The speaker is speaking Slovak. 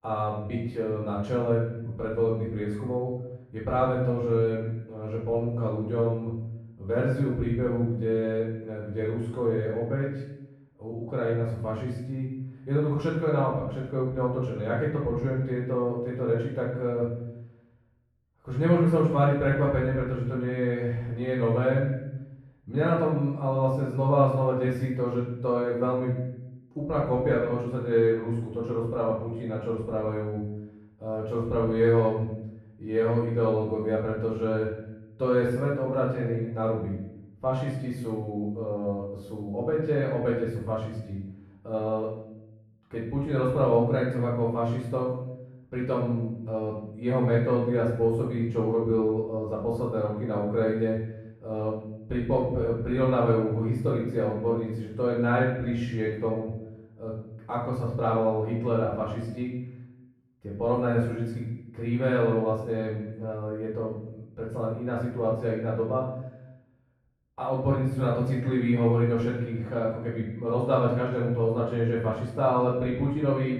a byť na čele predvolebných prieskumov, je práve to, že, že ponúka ľuďom verziu príbehu, kde, kde Rusko je obeď, Ukrajina sú fašisti. Jednoducho všetko je naopak, všetko je úplne otočené. Ja keď to počujem, tieto, tieto reči, tak akože nemôžeme sa už tváriť prekvapenie, pretože to nie, nie je nové. Mňa na tom ale vlastne znova a znova desí to, že to je veľmi úplná kopia toho, čo sa deje v Rusku. To, čo rozpráva Putina, čo rozprávajú, čo rozprávajú jeho jeho ideológovia, pretože to je svet obratený na ruby. Fašisti sú, e, sú obete, obete sú fašisti. E, keď Putin rozpráva o Ukrajincoch ako o fašistoch, pritom e, jeho metódy a spôsoby, čo urobil e, za posledné roky na Ukrajine, e, pripo, prirovnávajú historici a odborníci, že to je najbližšie k tomu, e, ako sa správal Hitler a fašisti. Tie porovnania sú vždy krivé, lebo vlastne je to predsa len iná situácia, iná doba. A odborníci sú na to citliví hovoriť o všetkých, ako keby rozdávať každému to označenie, že je fašista, ale pri Putinovi